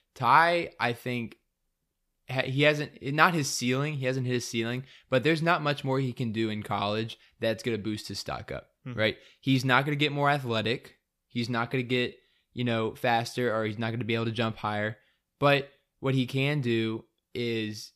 Ty, I think. He hasn't not his ceiling. He hasn't hit his ceiling, but there's not much more he can do in college that's gonna boost his stock up, Mm -hmm. right? He's not gonna get more athletic. He's not gonna get you know faster, or he's not gonna be able to jump higher. But what he can do is